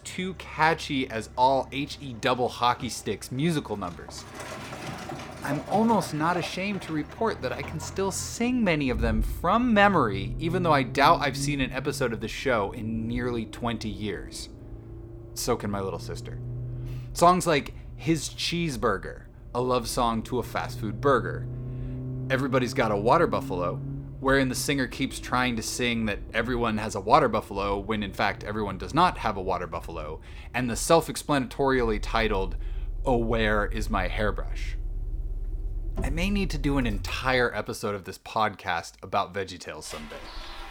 two catchy as all H E double hockey sticks musical numbers. I'm almost not ashamed to report that I can still sing many of them from memory, even though I doubt I've seen an episode of the show in nearly 20 years. So can my little sister. Songs like "His Cheeseburger," a love song to a fast food burger; "Everybody's Got a Water Buffalo," wherein the singer keeps trying to sing that everyone has a water buffalo when, in fact, everyone does not have a water buffalo; and the self-explanatorily titled "Oh, Where Is My Hairbrush?" I may need to do an entire episode of this podcast about VeggieTales someday.